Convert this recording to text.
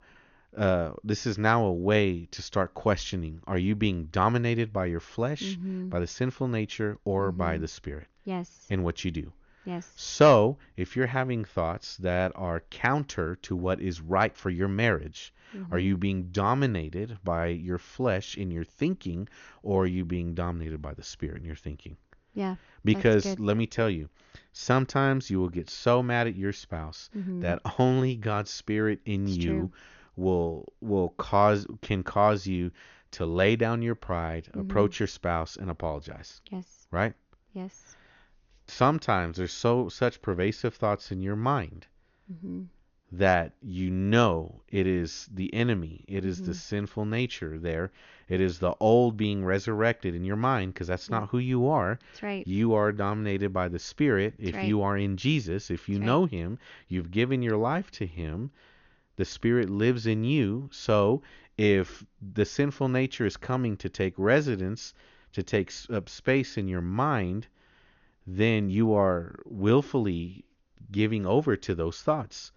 this is now a way to start questioning are you being dominated by your flesh mm-hmm. by the sinful nature or mm-hmm. by the spirit yes in what you do Yes. So, if you're having thoughts that are counter to what is right for your marriage, mm-hmm. are you being dominated by your flesh in your thinking or are you being dominated by the spirit in your thinking? Yeah. Because that's good. let me tell you, sometimes you will get so mad at your spouse mm-hmm. that only God's spirit in it's you true. will will cause can cause you to lay down your pride, mm-hmm. approach your spouse and apologize. Yes. Right? Yes. Sometimes there's so such pervasive thoughts in your mind mm-hmm. that you know it is the enemy it is mm-hmm. the sinful nature there it is the old being resurrected in your mind because that's not who you are That's right you are dominated by the spirit that's if right. you are in Jesus if you that's know right. him you've given your life to him the spirit lives in you so if the sinful nature is coming to take residence to take up space in your mind then you are willfully giving over to those thoughts,